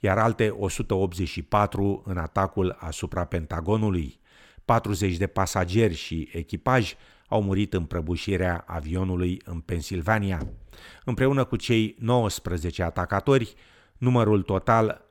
iar alte 184 în atacul asupra Pentagonului. 40 de pasageri și echipaj au murit în prăbușirea avionului în Pennsylvania. Împreună cu cei 19 atacatori, numărul total